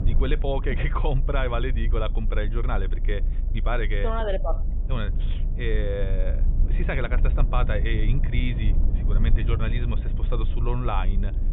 di quelle poche che compra e va vale compra a comprare il giornale, perché mi pare che... Sono una delle poche. Eh, eh, si sa che la carta stampata è in crisi, sicuramente il giornalismo si è spostato sull'online,